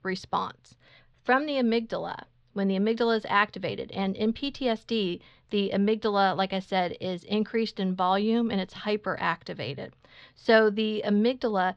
response from the amygdala when the amygdala is activated. And in PTSD, the amygdala, like I said, is increased in volume and it's hyperactivated. So the amygdala